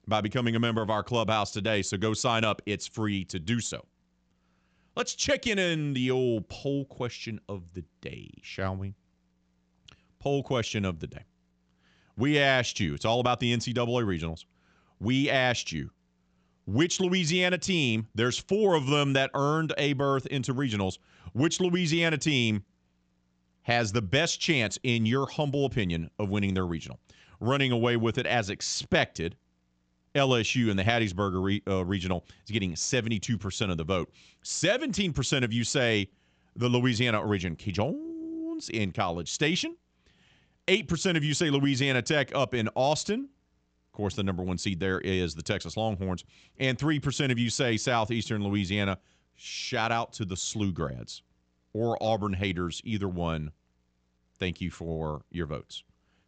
by becoming a member of our clubhouse today. So go sign up, it's free to do so. Let's check in in the old poll question of the day, shall we? Poll question of the day. We asked you, it's all about the NCAA regionals. We asked you, which Louisiana team, there's four of them that earned a berth into regionals. Which Louisiana team has the best chance, in your humble opinion, of winning their regional? Running away with it as expected, LSU and the Hattiesburg re, uh, Regional is getting 72% of the vote. 17% of you say the Louisiana Origin Key Jones in College Station. 8% of you say Louisiana Tech up in Austin course, the number one seed there is the Texas Longhorns, and three percent of you say Southeastern Louisiana. Shout out to the Slu grads or Auburn haters, either one. Thank you for your votes,